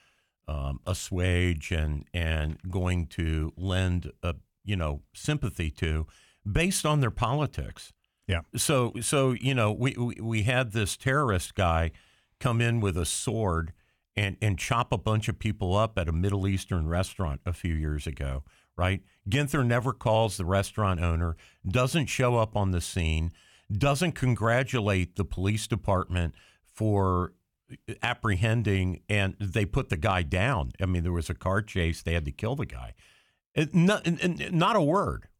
assuage and and going to lend a you know sympathy to based on their politics. Yeah. So, so, you know, we, we we had this terrorist guy come in with a sword and and chop a bunch of people up at a Middle Eastern restaurant a few years ago, right? Ginther never calls the restaurant owner, doesn't show up on the scene, doesn't congratulate the police department for apprehending, and they put the guy down. I mean, there was a car chase, they had to kill the guy. It, not, and, and not a word,